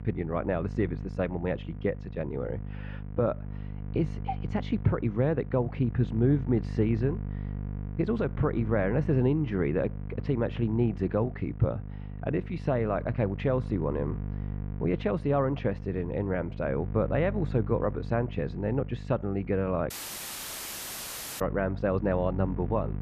right now. Let's see if it's the same when we actually get to January. But. It's it's actually pretty rare that goalkeepers move mid-season. It's also pretty rare unless there's an injury that a, a team actually needs a goalkeeper. And if you say like, okay, well Chelsea want him. Well, yeah, Chelsea are interested in, in Ramsdale, but they have also got Robert Sanchez, and they're not just suddenly going to like right, Ramsdale's now our number one.